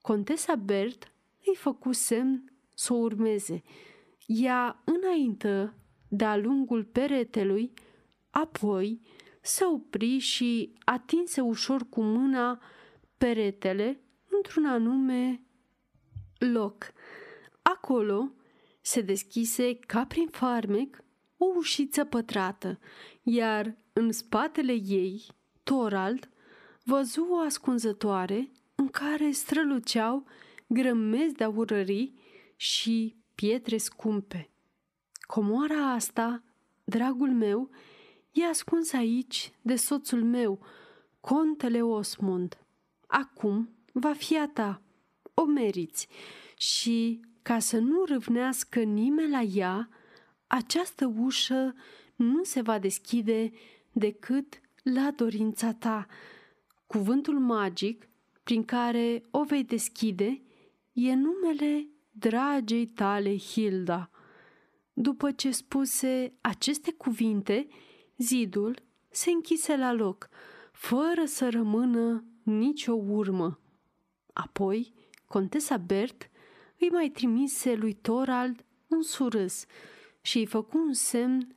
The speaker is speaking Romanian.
Contesa Bert îi făcu semn să o urmeze. Ea înainte, de-a lungul peretelui, apoi se opri și atinse ușor cu mâna peretele într-un anume loc. Acolo se deschise ca prin farmec o ușiță pătrată, iar în spatele ei, Torald, văzu o ascunzătoare în care străluceau grămezi de aurării și pietre scumpe. Comoara asta, dragul meu, E ascuns aici de soțul meu, Contele Osmond. Acum va fi a ta. O meriți. Și ca să nu râvnească nimeni la ea, această ușă nu se va deschide decât la dorința ta. Cuvântul magic prin care o vei deschide e numele dragei tale Hilda. După ce spuse aceste cuvinte zidul se închise la loc, fără să rămână nicio urmă. Apoi, contesa Bert îi mai trimise lui Torald un surâs și îi făcu un semn